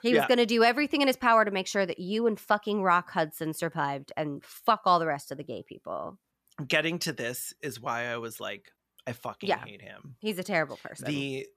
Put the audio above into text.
yeah. was going to do everything in his power to make sure that you and fucking Rock Hudson survived, and fuck all the rest of the gay people. Getting to this is why I was like, I fucking yeah. hate him. He's a terrible person. the